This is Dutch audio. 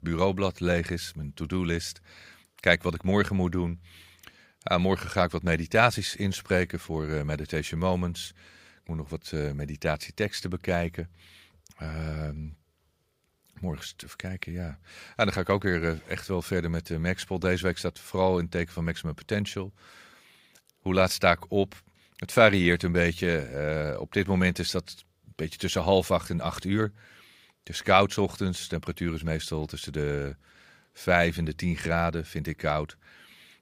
bureaublad leeg is, mijn to-do list. Kijk wat ik morgen moet doen. Uh, morgen ga ik wat meditaties inspreken voor uh, Meditation Moments. Ik moet nog wat uh, meditatieteksten bekijken. Ehm. Uh, Morgens te kijken, ja. En ah, dan ga ik ook weer echt wel verder met de MaxPol deze week. Staat vooral in het teken van maximum potential. Hoe laat sta ik op? Het varieert een beetje. Uh, op dit moment is dat een beetje tussen half acht en acht uur. Het is koud ochtends. Temperatuur is meestal tussen de vijf en de tien graden, vind ik koud.